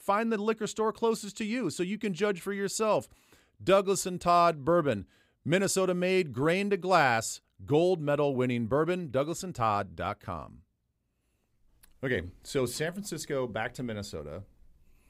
Find the liquor store closest to you so you can judge for yourself. Douglas and Todd Bourbon, Minnesota made grain to glass. Gold medal winning bourbon, com. Okay, so San Francisco back to Minnesota,